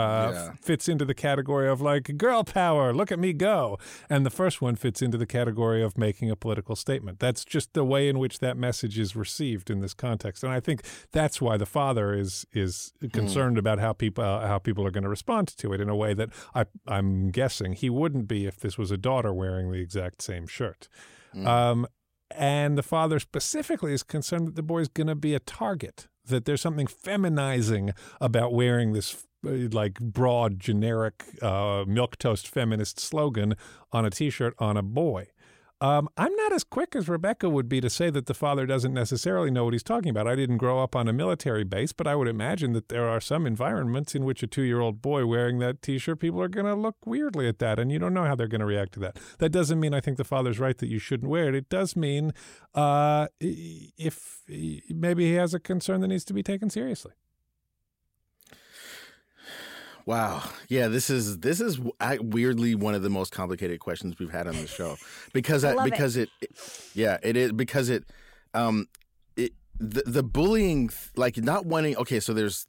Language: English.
f- fits into the category of like girl power, look at me go, and the first one fits into the category of making a political statement. That's just the way in which that message is received in this context, and I think that's why the father is is concerned hmm. about how people uh, how people are going to respond to it in a way that I, I'm guessing he wouldn't be. If this was a daughter wearing the exact same shirt, mm. um, and the father specifically is concerned that the boy is going to be a target—that there's something feminizing about wearing this uh, like broad, generic uh, milk toast feminist slogan on a t-shirt on a boy. Um, I'm not as quick as Rebecca would be to say that the father doesn't necessarily know what he's talking about. I didn't grow up on a military base, but I would imagine that there are some environments in which a two year old boy wearing that t shirt, people are going to look weirdly at that, and you don't know how they're going to react to that. That doesn't mean I think the father's right that you shouldn't wear it. It does mean uh, if he, maybe he has a concern that needs to be taken seriously. Wow. Yeah, this is this is I, weirdly one of the most complicated questions we've had on the show because I I, because it. It, it yeah, it is because it um it, the, the bullying like not wanting okay, so there's